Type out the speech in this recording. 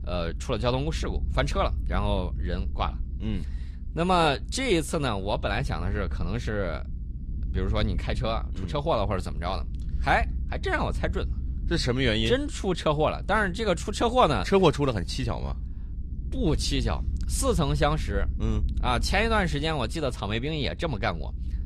出了交通事故，翻车了，然后人挂了。嗯，那么这一次呢，我本来想的是可能是，比如说你开车出车祸了、嗯、或者怎么着的，还还真让我猜准了，是什么原因？真出车祸了，但是这个出车祸呢？车祸出得很蹊跷吗？不蹊跷。似曾相识，嗯啊，前一段时间我记得草莓兵也这么干过